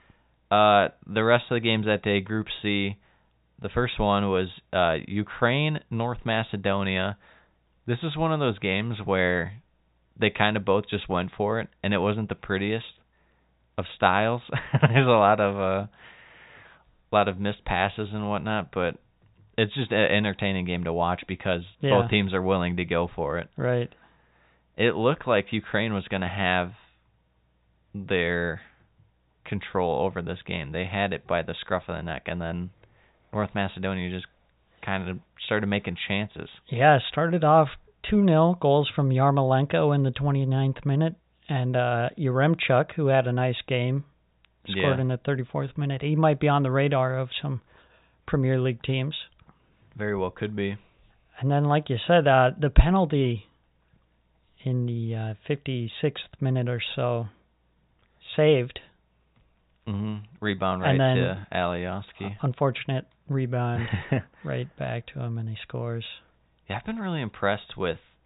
Uh, the rest of the games that day, Group C. The first one was uh, Ukraine North Macedonia. This is one of those games where they kind of both just went for it, and it wasn't the prettiest of styles. There's a lot of uh, a lot of missed passes and whatnot, but it's just an entertaining game to watch because yeah. both teams are willing to go for it. Right. It looked like Ukraine was going to have their control over this game. They had it by the scruff of the neck, and then North Macedonia just kind of started making chances. Yeah, started off 2-0, goals from Yarmolenko in the 29th minute, and Uremchuk, uh, who had a nice game, scored yeah. in the 34th minute. He might be on the radar of some Premier League teams. Very well could be. And then, like you said, uh, the penalty in the uh, 56th minute or so Saved. hmm Rebound right then, to Alyoski. Uh, unfortunate rebound, right back to him, and he scores. Yeah, I've been really impressed with